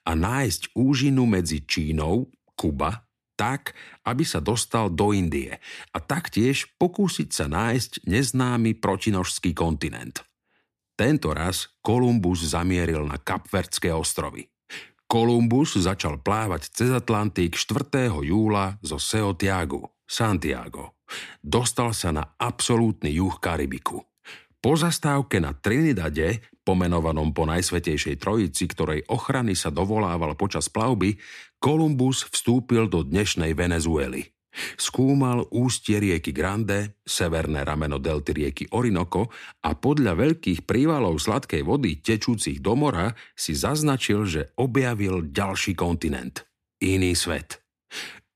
a nájsť úžinu medzi Čínou, Kuba tak, aby sa dostal do Indie a taktiež pokúsiť sa nájsť neznámy protinožský kontinent. Tento raz Kolumbus zamieril na Kapvertské ostrovy. Kolumbus začal plávať cez Atlantík 4. júla zo Seotiagu, Santiago. Dostal sa na absolútny juh Karibiku. Po zastávke na Trinidade, pomenovanom po Najsvetejšej trojici, ktorej ochrany sa dovolával počas plavby, Kolumbus vstúpil do dnešnej Venezuely. Skúmal ústie rieky Grande, severné rameno delty rieky Orinoko a podľa veľkých prívalov sladkej vody tečúcich do mora si zaznačil, že objavil ďalší kontinent. Iný svet.